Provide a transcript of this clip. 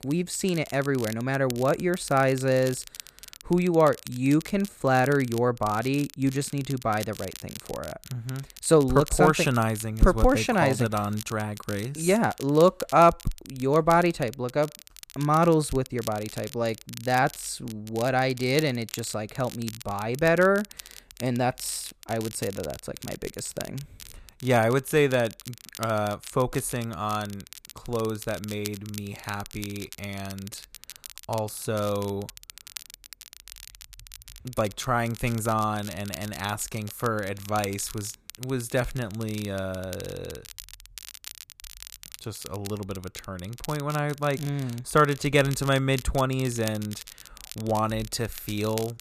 we've seen it everywhere no matter what your size is. Who you are, you can flatter your body. You just need to buy the right thing for it. Mm-hmm. So look proportionizing is proportionizing. what they call it on Drag Race. Yeah, look up your body type. Look up models with your body type. Like that's what I did, and it just like helped me buy better. And that's I would say that that's like my biggest thing. Yeah, I would say that uh, focusing on clothes that made me happy and also like trying things on and and asking for advice was was definitely uh just a little bit of a turning point when i like mm. started to get into my mid 20s and wanted to feel